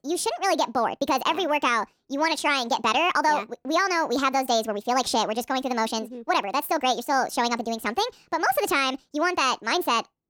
you shouldn't really get bored because every yeah. workout. You want to try and get better. Although yeah. we, we all know we have those days where we feel like shit. We're just going through the motions, mm-hmm. whatever. That's still great. You're still showing up and doing something. But most of the time, you want that mindset